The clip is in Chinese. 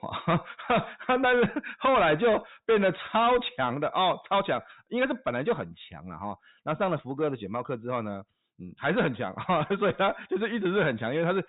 ,哈，但是后来就变得超强的哦，超强应该是本来就很强了哈。那上了福哥的简报课之后呢，嗯，还是很强哈、哦，所以他就是一直是很强，因为他是